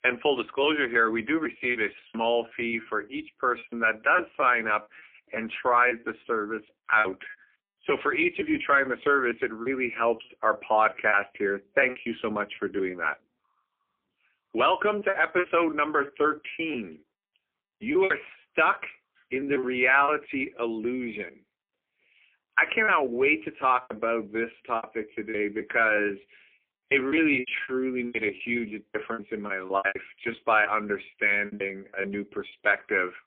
And full disclosure here, we do receive a small fee for each person that does sign up and tries the service out. So for each of you trying the service, it really helps our podcast here. Thank you so much for doing that. Welcome to episode number 13. You are stuck in the reality illusion. I cannot wait to talk about this topic today because it really truly made a huge difference in my life just by understanding a new perspective